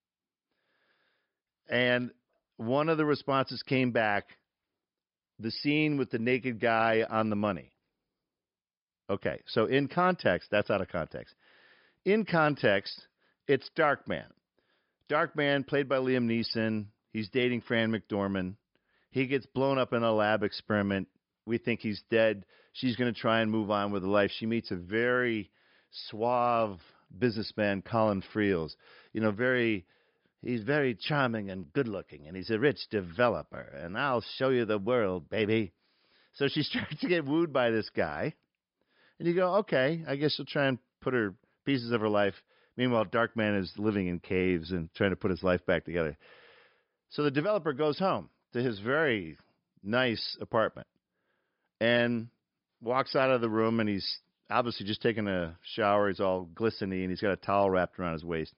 And one of the responses came back the scene with the naked guy on the money. Okay, so in context, that's out of context. In context, it's Dark Man. Dark Man, played by Liam Neeson. He's dating Fran McDormand. He gets blown up in a lab experiment. We think he's dead. She's gonna try and move on with her life. She meets a very suave businessman, Colin Friels. You know, very he's very charming and good looking, and he's a rich developer. And I'll show you the world, baby. So she starts to get wooed by this guy. And you go, okay, I guess she'll try and put her pieces of her life. Meanwhile, Dark Man is living in caves and trying to put his life back together. So the developer goes home to his very nice apartment and walks out of the room, and he's obviously just taking a shower. He's all glistening, and he's got a towel wrapped around his waist.